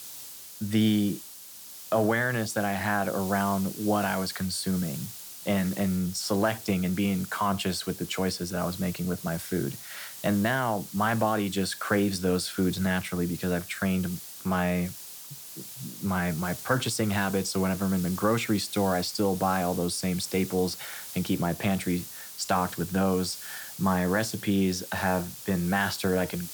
the awareness that i had around what i was consuming and and selecting and being conscious with the choices that i was making with my food and now my body just craves those foods naturally because i've trained my my my purchasing habits so whenever i'm in the grocery store i still buy all those same staples and keep my pantry stocked with those my recipes have been mastered i can